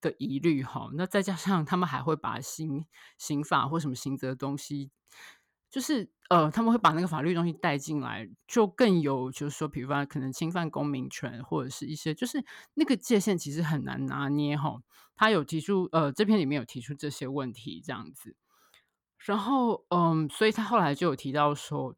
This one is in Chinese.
的疑虑哈，那再加上他们还会把刑刑法或什么刑责的东西，就是呃，他们会把那个法律东西带进来，就更有就是说，比方可能侵犯公民权或者是一些，就是那个界限其实很难拿捏哈。他有提出呃，这篇里面有提出这些问题这样子，然后嗯、呃，所以他后来就有提到说